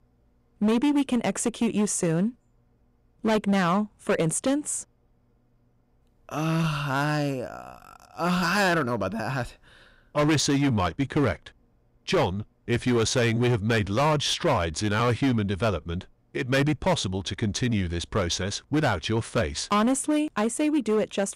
Maybe we can execute you soon. Like now, for instance. Uh, I uh, I don't know about that. Orissa, you might be correct. John, if you are saying we have made large strides in our human development, it may be possible to continue this process without your face. Honestly, I say we do it just